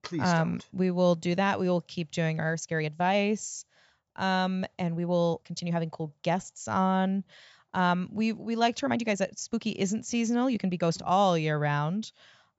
Please. Um, don't. We will do that. We will keep doing our scary advice, Um, and we will continue having cool guests on. Um, we we like to remind you guys that spooky isn't seasonal. You can be ghost all year round.